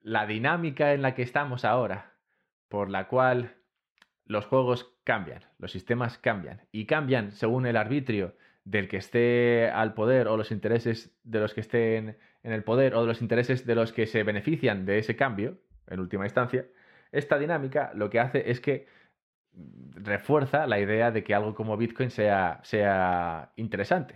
La dinámica en la que estamos ahora, por la cual los juegos cambian, los sistemas cambian, y cambian según el arbitrio del que esté al poder o los intereses de los que estén en el poder o de los intereses de los que se benefician de ese cambio, en última instancia, esta dinámica lo que hace es que refuerza la idea de que algo como Bitcoin sea, sea